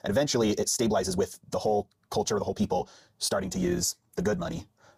and eventually, it stabilizes with the whole. Culture, the whole people, starting to use the good money,